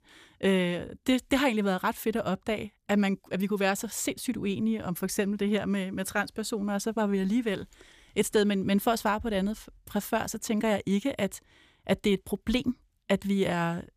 Øh, det, det har egentlig været ret fedt at opdage, at, man, at vi kunne være så sindssygt uenige om for eksempel det her med, med transpersoner, og så var vi alligevel et sted. Men, men for at svare på det andet fra før, så tænker jeg ikke, at, at det er et problem, at vi er